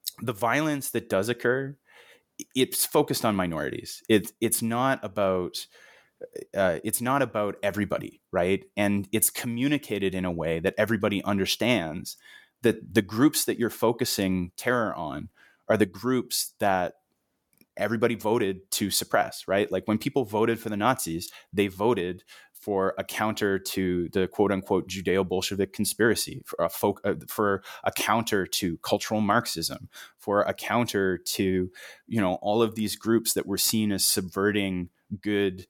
the violence that does occur, it's focused on minorities. It, it's not about, uh, it's not about everybody, right? And it's communicated in a way that everybody understands that the groups that you're focusing terror on are the groups that everybody voted to suppress right like when people voted for the nazis they voted for a counter to the quote unquote judeo bolshevik conspiracy for a folk, uh, for a counter to cultural marxism for a counter to you know all of these groups that were seen as subverting good